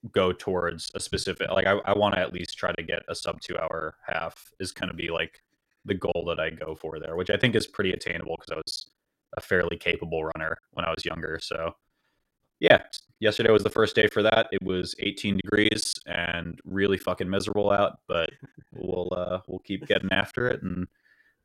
go towards a specific, like, I, I want to at least try to get a sub two hour half is kind of be like the goal that I go for there, which I think is pretty attainable because I was a fairly capable runner when I was younger. So, yeah, yesterday was the first day for that. It was 18 degrees and really fucking miserable out, but we'll uh we'll keep getting after it and